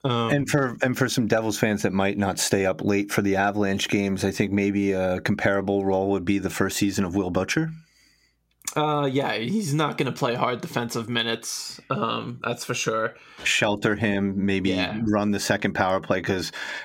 and for And for some Devils fans that might not stay up late for the Avalanche games, I think maybe a comparable role would be the first season of Will Butcher. Uh, yeah, he's not going to play hard defensive minutes. Um, that's for sure. Shelter him, maybe yeah. run the second power play because,